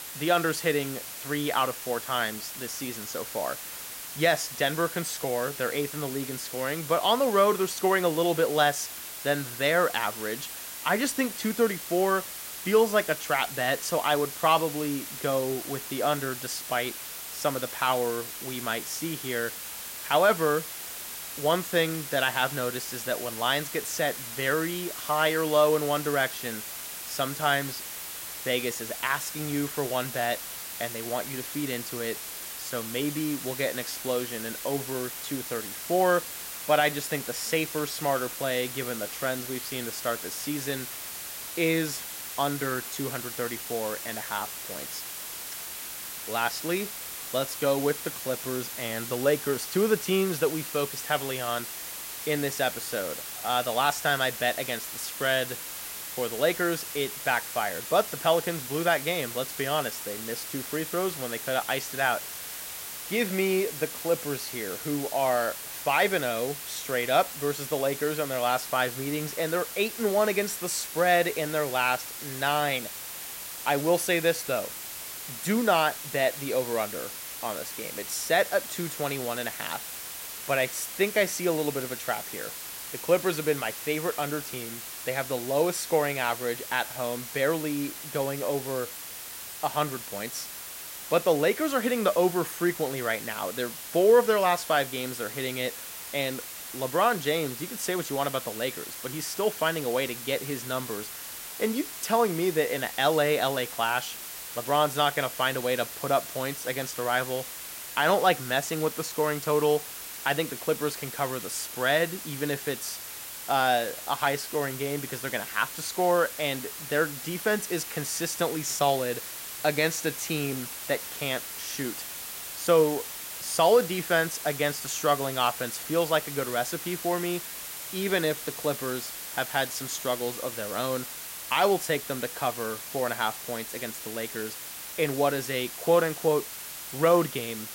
the under's hitting three out of four times this season so far. Yes, Denver can score. They're eighth in the league in scoring, but on the road, they're scoring a little bit less than their average. I just think 234 feels like a trap bet, so I would probably go with the under despite some of the power we might see here. However, one thing that I have noticed is that when lines get set very high or low in one direction, sometimes Vegas is asking you for one bet and they want you to feed into it. So maybe we'll get an explosion in over 234, but I just think the safer, smarter play given the trends we've seen to start this season is under 234 and a half points. Lastly, Let's go with the Clippers and the Lakers, two of the teams that we focused heavily on in this episode. Uh, the last time I bet against the spread for the Lakers, it backfired. But the Pelicans blew that game. Let's be honest; they missed two free throws when they could have iced it out. Give me the Clippers here, who are five and zero straight up versus the Lakers in their last five meetings, and they're eight and one against the spread in their last nine. I will say this though: do not bet the over/under on this game it's set at 221 and a half but I think I see a little bit of a trap here the Clippers have been my favorite under team they have the lowest scoring average at home barely going over 100 points but the Lakers are hitting the over frequently right now they're four of their last five games they're hitting it and LeBron James you could say what you want about the Lakers but he's still finding a way to get his numbers and you telling me that in a LA LA clash LeBron's not going to find a way to put up points against a rival. I don't like messing with the scoring total. I think the Clippers can cover the spread, even if it's uh, a high scoring game, because they're going to have to score. And their defense is consistently solid against a team that can't shoot. So solid defense against a struggling offense feels like a good recipe for me, even if the Clippers have had some struggles of their own. I will take them to cover four and a half points against the Lakers in what is a quote unquote road game